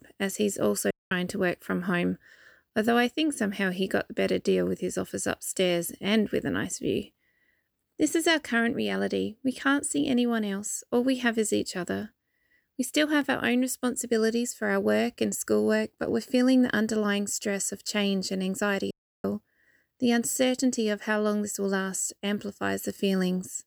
as he's also trying to work from home although i think somehow he got the better deal with his office upstairs and with a nice view this is our current reality we can't see anyone else all we have is each other we still have our own responsibilities for our work and schoolwork, but we're feeling the underlying stress of change and anxiety well. The uncertainty of how long this will last amplifies the feelings.